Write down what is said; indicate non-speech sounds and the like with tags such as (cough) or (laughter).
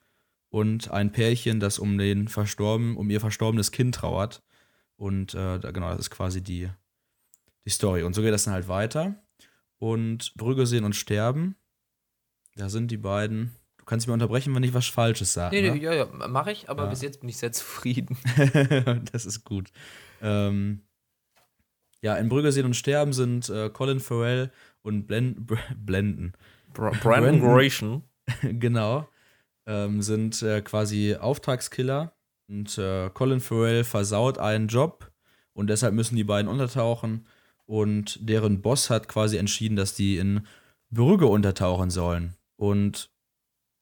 und ein Pärchen, das um den verstorbenen um ihr verstorbenes Kind trauert und äh, genau das ist quasi die, die Story und so geht das dann halt weiter und sehen und Sterben da sind die beiden du kannst mir unterbrechen wenn ich was falsches sage nee, nee ja ja mache ich aber ja. bis jetzt bin ich sehr zufrieden (laughs) das ist gut ähm ja, in Brügge sehen und sterben sind äh, Colin Farrell und Blen- Blenden. Brand- (laughs) Blenden. Brandon Grayson Genau. Ähm, sind äh, quasi Auftragskiller. Und äh, Colin Farrell versaut einen Job. Und deshalb müssen die beiden untertauchen. Und deren Boss hat quasi entschieden, dass die in Brügge untertauchen sollen. Und